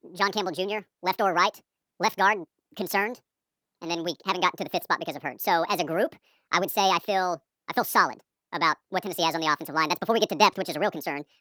John Campbell Jr., left or right, left guard concerned. And then we haven't gotten to the fifth spot because of hurt. So as a group, I would say I feel I feel solid about what tennessee has on the offensive line that's before we get to depth which is a real concern